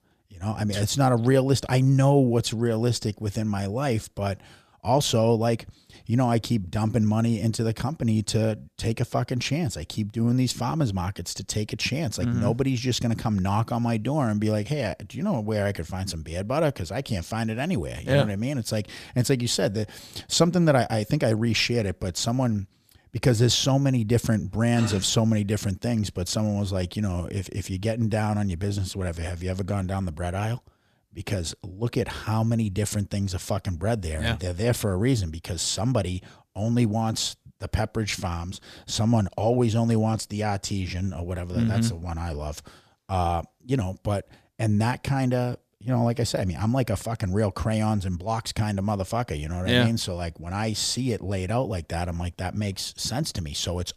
you know i mean it's not a realistic i know what's realistic within my life but also, like, you know, I keep dumping money into the company to take a fucking chance. I keep doing these farmers markets to take a chance. Like, mm-hmm. nobody's just going to come knock on my door and be like, hey, do you know where I could find some bad butter? Because I can't find it anywhere. You yeah. know what I mean? It's like, it's like you said, the, something that I, I think I reshared it, but someone, because there's so many different brands of so many different things, but someone was like, you know, if, if you're getting down on your business, whatever, have you ever gone down the bread aisle? Because look at how many different things of fucking bread there. Yeah. They're there for a reason because somebody only wants the Pepperidge Farms. Someone always only wants the Artesian or whatever. The, mm-hmm. That's the one I love. Uh, you know, but, and that kind of, you know, like I said, I mean, I'm like a fucking real crayons and blocks kind of motherfucker. You know what I yeah. mean? So, like, when I see it laid out like that, I'm like, that makes sense to me. So, it's